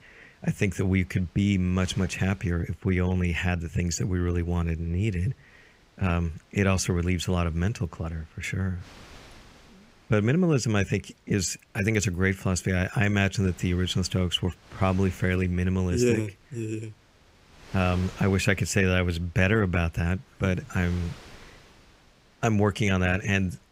i think that we could be much much happier if we only had the things that we really wanted and needed um, it also relieves a lot of mental clutter for sure but minimalism i think is i think it's a great philosophy i, I imagine that the original stoics were probably fairly minimalistic yeah. Yeah. Um, i wish i could say that i was better about that but i'm I'm working on that and